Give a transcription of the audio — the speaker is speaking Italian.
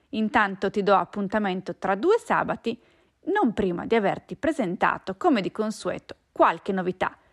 intanto ti do appuntamento tra due sabati, non prima di averti presentato, come di consueto, qualche novità